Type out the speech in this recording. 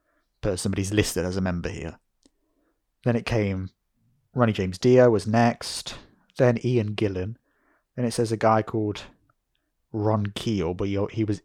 person, but he's listed as a member here. Then it came... Ronnie James Dio was next. Then Ian Gillan. Then it says a guy called... Ron Keel, but he was